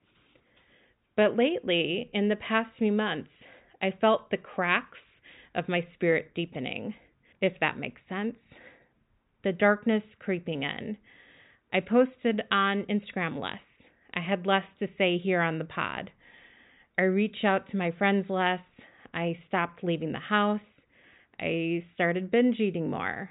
But lately, in the past few months, I felt the cracks of my spirit deepening, if that makes sense. The darkness creeping in. I posted on Instagram less. I had less to say here on the pod. I reached out to my friends less. I stopped leaving the house. I started binge eating more.